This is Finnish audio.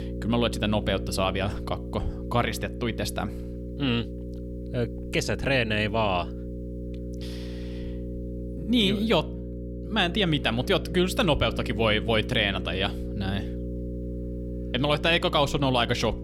kyllä mä luot, että sitä nopeutta saa vielä kakko karistettu itsestään. Mm. vaan. Niin, no. jot mä en tiedä mitä, mutta joo, kyllä sitä nopeuttakin voi, voi treenata ja näin. Et mä loittain, on ollut aika